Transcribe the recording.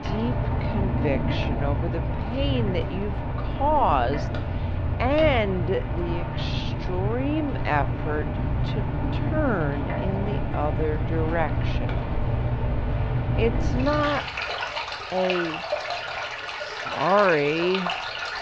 deep conviction over the pain that you've caused and the extreme effort to turn in the other direction. It's not a sorry,